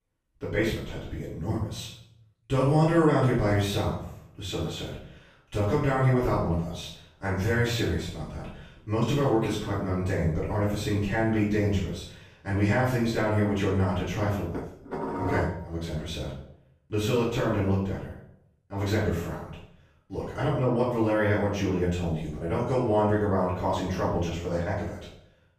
The basement had to be enormous. Don't wander around here by yourself, Lucilla said. Don't come down here without one of us. I'm very serious about that. Most of our work is quite mundane, but artificing can be dangerous, and we have things down here which you're not to trifle with. Okay, Alexandra said. Lucilla turned and looked at her. Alexandra frowned. Look, I don't know what Valeria or Julia told you, but I don't go wandering around causing trouble just for the heck of it.